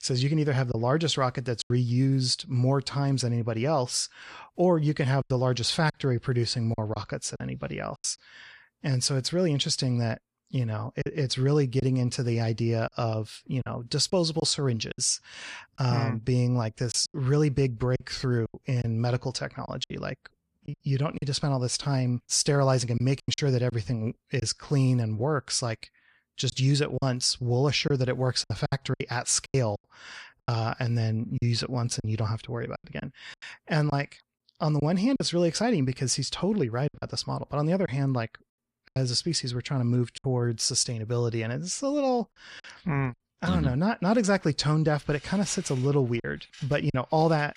it says you can either have the largest rocket that's reused more times than anybody else or you can have the largest factory producing more rockets than anybody else and so it's really interesting that you know it, it's really getting into the idea of you know disposable syringes um, mm. being like this really big breakthrough in medical technology like y- you don't need to spend all this time sterilizing and making sure that everything is clean and works like just use it once. We'll assure that it works in the factory at scale, uh, and then use it once, and you don't have to worry about it again. And like, on the one hand, it's really exciting because he's totally right about this model. But on the other hand, like, as a species, we're trying to move towards sustainability, and it's a little—I mm. don't mm-hmm. know—not not exactly tone deaf, but it kind of sits a little weird. But you know, all that